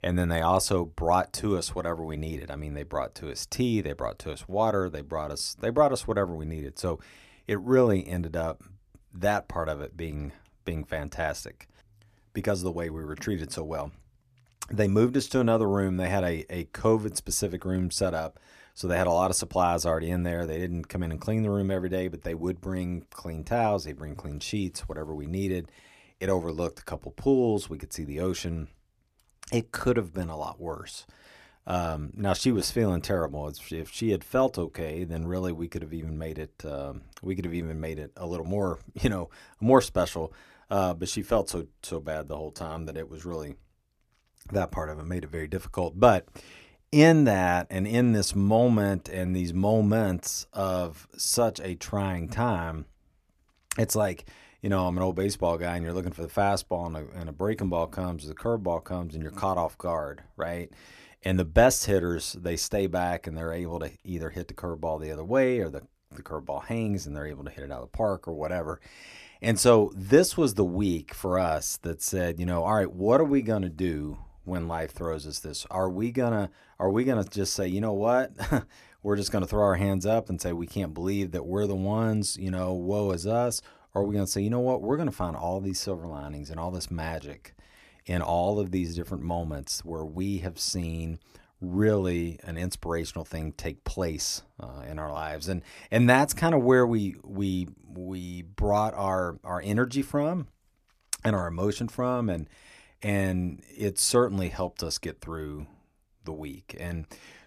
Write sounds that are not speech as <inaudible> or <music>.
and then they also brought to us whatever we needed i mean they brought to us tea they brought to us water they brought us they brought us whatever we needed so it really ended up that part of it being being fantastic because of the way we were treated so well they moved us to another room they had a, a covid specific room set up so they had a lot of supplies already in there they didn't come in and clean the room every day but they would bring clean towels they'd bring clean sheets whatever we needed it overlooked a couple pools we could see the ocean it could have been a lot worse um, now she was feeling terrible if she, if she had felt okay then really we could have even made it uh, we could have even made it a little more you know more special uh, but she felt so, so bad the whole time that it was really that part of it made it very difficult but in that and in this moment and these moments of such a trying time it's like you know i'm an old baseball guy and you're looking for the fastball and a, and a breaking ball comes the curveball comes and you're caught off guard right and the best hitters they stay back and they're able to either hit the curveball the other way or the, the curveball hangs and they're able to hit it out of the park or whatever and so this was the week for us that said you know all right what are we going to do when life throws us this are we going to are we gonna just say, you know what, <laughs> we're just gonna throw our hands up and say we can't believe that we're the ones, you know, woe is us? or Are we gonna say, you know what, we're gonna find all these silver linings and all this magic in all of these different moments where we have seen really an inspirational thing take place uh, in our lives, and and that's kind of where we we we brought our our energy from and our emotion from, and and it certainly helped us get through. The week. And